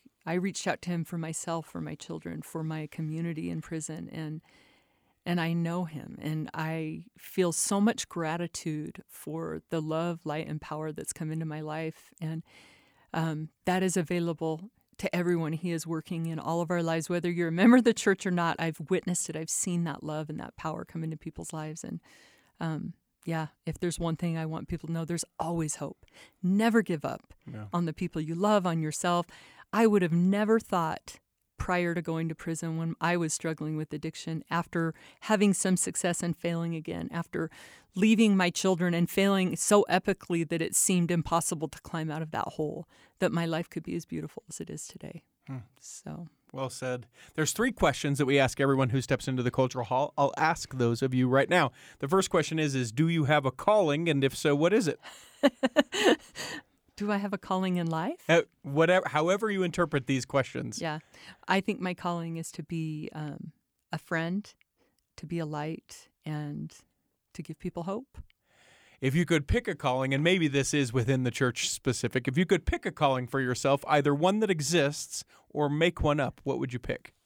i reached out to him for myself for my children for my community in prison and and i know him and i feel so much gratitude for the love light and power that's come into my life and um, that is available to everyone. He is working in all of our lives, whether you're a member of the church or not. I've witnessed it. I've seen that love and that power come into people's lives. And um, yeah, if there's one thing I want people to know, there's always hope. Never give up yeah. on the people you love, on yourself. I would have never thought prior to going to prison when i was struggling with addiction after having some success and failing again after leaving my children and failing so epically that it seemed impossible to climb out of that hole that my life could be as beautiful as it is today hmm. so well said there's three questions that we ask everyone who steps into the cultural hall i'll ask those of you right now the first question is is do you have a calling and if so what is it Do I have a calling in life? Uh, whatever, however, you interpret these questions. Yeah. I think my calling is to be um, a friend, to be a light, and to give people hope. If you could pick a calling, and maybe this is within the church specific, if you could pick a calling for yourself, either one that exists or make one up, what would you pick?